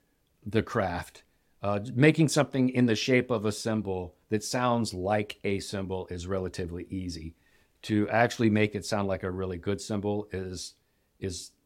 the craft. Uh, making something in the shape of a symbol that sounds like a symbol is relatively easy to actually make it sound like a really good symbol is, is